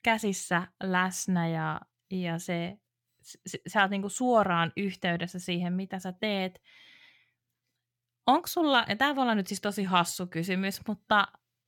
käsissä läsnä ja, ja se, se sä oot niinku suoraan yhteydessä siihen, mitä sä teet. Tämä voi olla nyt siis tosi hassu kysymys. mutta